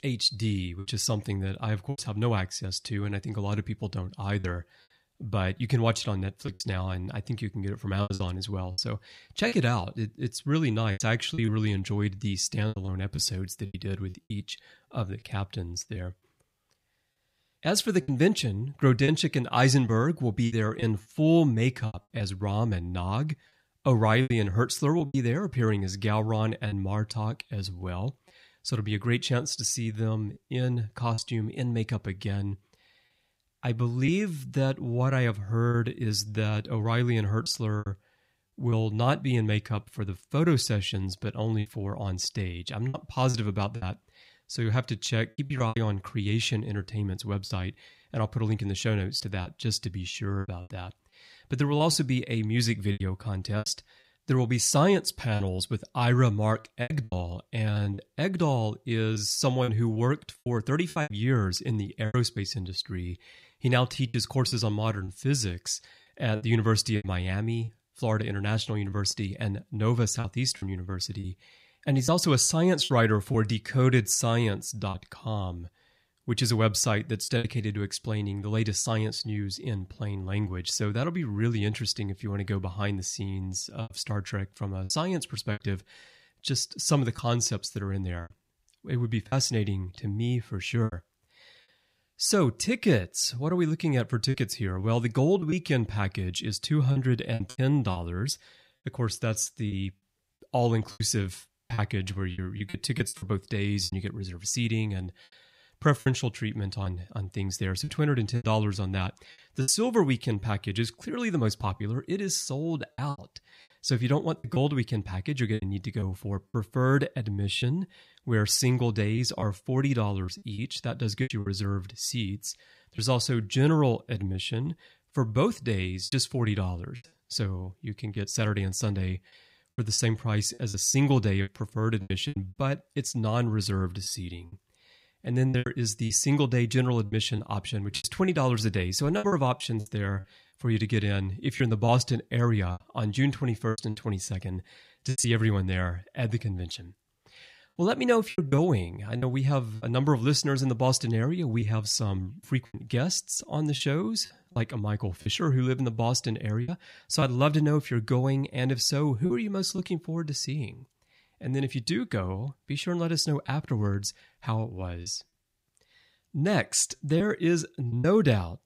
hd which is something that i of course have no access to and i think a lot of people don't either but you can watch it on Netflix now, and I think you can get it from Amazon as well. So check it out. It, it's really nice. I actually really enjoyed the standalone episodes that he did with each of the captains there. As for the convention, Grodenschik and Eisenberg will be there in full makeup as Rom and Nog. O'Reilly and Hertzler will be there appearing as Galron and Martok as well. So it'll be a great chance to see them in costume, in makeup again. I believe that what I have heard is that O'Reilly and Hertzler will not be in makeup for the photo sessions, but only for on stage. I'm not positive about that. So you'll have to check. Keep your eye on Creation Entertainment's website, and I'll put a link in the show notes to that just to be sure about that. But there will also be a music video contest. There will be science panels with Ira Mark Egdahl. And Egdahl is someone who worked for 35 years in the aerospace industry. He now teaches courses on modern physics at the University of Miami, Florida International University, and Nova Southeastern University. And he's also a science writer for DecodedScience.com which is a website that's dedicated to explaining the latest science news in plain language. So that'll be really interesting if you want to go behind the scenes of Star Trek from a science perspective, just some of the concepts that are in there. It would be fascinating to me for sure. So, tickets, what are we looking at for tickets here? Well, the Gold Weekend package is $210. Of course, that's the all-inclusive package where you you get tickets for both days and you get reserved seating and Preferential treatment on, on things there. So $210 on that. The silver weekend package is clearly the most popular. It is sold out. So if you don't want the gold weekend package, you're going to need to go for preferred admission, where single days are $40 each. That does get you reserved seats. There's also general admission for both days, just $40. So you can get Saturday and Sunday for the same price as a single day of preferred admission, but it's non reserved seating. And then there is the single day general admission option, which is $20 a day. So a number of options there for you to get in if you're in the Boston area on June 21st and 22nd to see everyone there at the convention. Well, let me know if you're going. I know we have a number of listeners in the Boston area. We have some frequent guests on the shows, like a Michael Fisher who live in the Boston area. So I'd love to know if you're going. And if so, who are you most looking forward to seeing? And then if you do go, be sure and let us know afterwards how it was. Next, there is no doubt